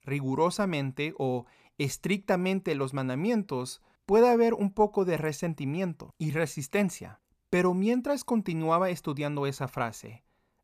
rigurosamente o estrictamente los mandamientos, pueda haber un poco de resentimiento y resistencia. Pero mientras continuaba estudiando esa frase,